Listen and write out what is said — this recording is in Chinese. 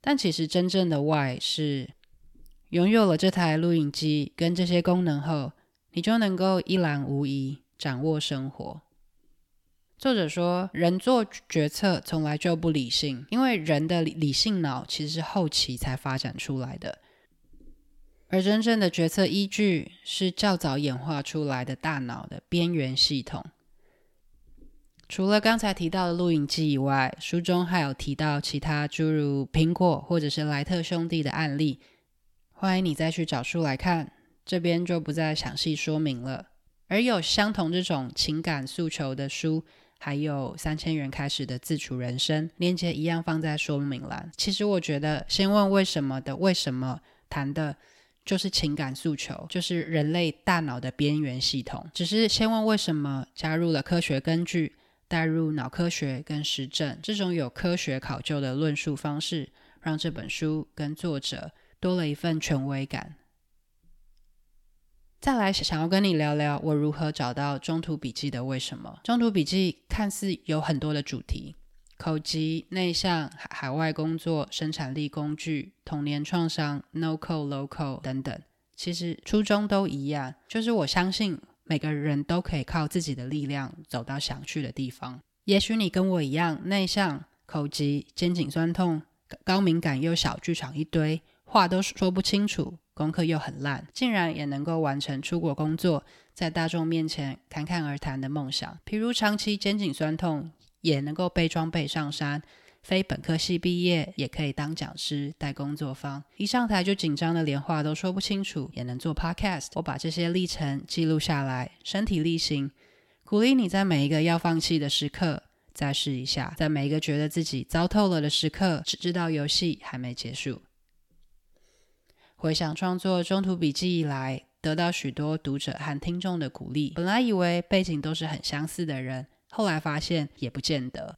但其实真正的 Y 是拥有了这台录影机跟这些功能后，你就能够一览无遗、掌握生活。作者说，人做决策从来就不理性，因为人的理,理性脑其实是后期才发展出来的。而真正的决策依据是较早演化出来的大脑的边缘系统。除了刚才提到的录影机以外，书中还有提到其他诸如苹果或者是莱特兄弟的案例。欢迎你再去找书来看，这边就不再详细说明了。而有相同这种情感诉求的书，还有三千元开始的《自处人生》，链接一样放在说明栏。其实我觉得，先问为什么的为什么谈的。就是情感诉求，就是人类大脑的边缘系统。只是先问为什么加入了科学根据，带入脑科学跟实证这种有科学考究的论述方式，让这本书跟作者多了一份权威感。再来，想要跟你聊聊我如何找到中途笔记的为什么。中途笔记看似有很多的主题。口籍内向、海外工作、生产力工具、童年创伤、No Co Local 等等，其实初衷都一样，就是我相信每个人都可以靠自己的力量走到想去的地方。也许你跟我一样，内向、口籍肩颈酸痛、高敏感又小剧场一堆，话都说不清楚，功课又很烂，竟然也能够完成出国工作，在大众面前侃侃而谈的梦想。譬如长期肩颈酸痛。也能够背装备上山，非本科系毕业也可以当讲师带工作方，一上台就紧张的连话都说不清楚，也能做 podcast。我把这些历程记录下来，身体力行，鼓励你在每一个要放弃的时刻再试一下，在每一个觉得自己糟透了的时刻，只知道游戏还没结束。回想创作中途笔记以来，得到许多读者和听众的鼓励。本来以为背景都是很相似的人。后来发现也不见得